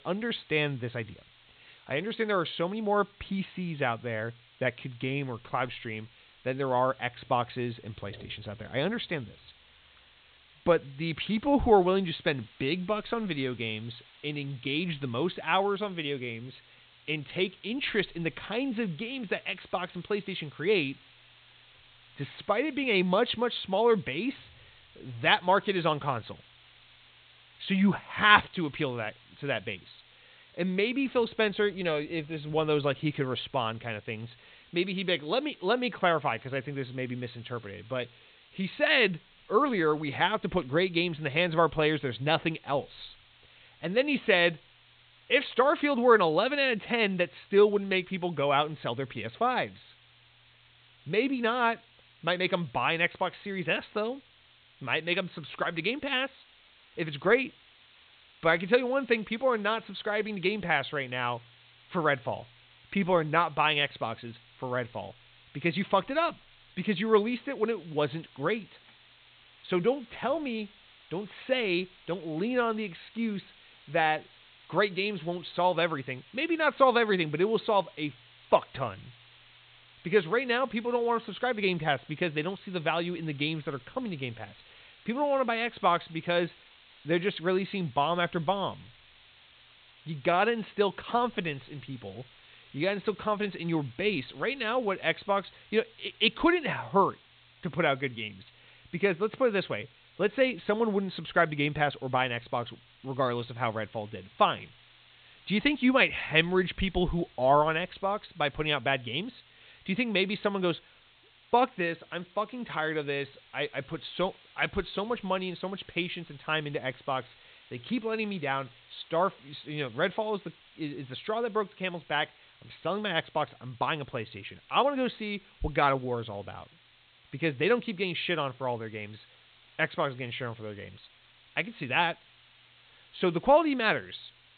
understand this idea. I understand there are so many more PCs out there. That could game or cloud stream than there are Xboxes and Playstations out there. I understand this, but the people who are willing to spend big bucks on video games and engage the most hours on video games and take interest in the kinds of games that Xbox and PlayStation create, despite it being a much much smaller base, that market is on console. So you have to appeal to that to that base. And maybe Phil Spencer, you know, if this is one of those like he could respond kind of things, maybe he'd be like, "Let me, let me clarify, because I think this is maybe misinterpreted." But he said earlier, "We have to put great games in the hands of our players. There's nothing else." And then he said, "If Starfield were an 11 out of 10, that still wouldn't make people go out and sell their PS5s. Maybe not. Might make them buy an Xbox Series S though. Might make them subscribe to Game Pass if it's great." But I can tell you one thing people are not subscribing to Game Pass right now for Redfall. People are not buying Xboxes for Redfall because you fucked it up, because you released it when it wasn't great. So don't tell me, don't say, don't lean on the excuse that great games won't solve everything. Maybe not solve everything, but it will solve a fuck ton. Because right now, people don't want to subscribe to Game Pass because they don't see the value in the games that are coming to Game Pass. People don't want to buy Xbox because. They're just releasing bomb after bomb. You gotta instill confidence in people. You gotta instill confidence in your base. Right now, what Xbox, you know, it, it couldn't hurt to put out good games. Because let's put it this way let's say someone wouldn't subscribe to Game Pass or buy an Xbox, regardless of how Redfall did. Fine. Do you think you might hemorrhage people who are on Xbox by putting out bad games? Do you think maybe someone goes, fuck this. I'm fucking tired of this. I, I put so. I put so much money and so much patience and time into Xbox. They keep letting me down. Star, you know, Redfall is the is the straw that broke the camel's back. I'm selling my Xbox. I'm buying a PlayStation. I want to go see what God of War is all about. Because they don't keep getting shit on for all their games. Xbox is getting shit on for their games. I can see that. So the quality matters